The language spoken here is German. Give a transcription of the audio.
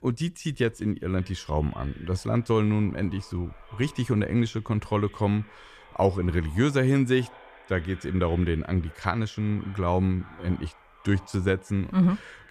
Und die zieht jetzt in Irland die Schrauben an. Das Land soll nun endlich so richtig unter englische Kontrolle kommen, auch in religiöser Hinsicht. Da geht es eben darum, den anglikanischen Glauben endlich durchzusetzen mhm.